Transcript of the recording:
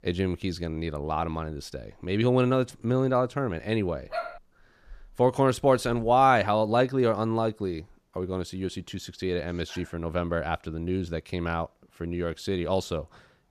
mckee's going to need a lot of money to stay maybe he'll win another million dollar tournament anyway four corner sports and why how likely or unlikely are we going to see ufc 268 at msg for november after the news that came out for new york city also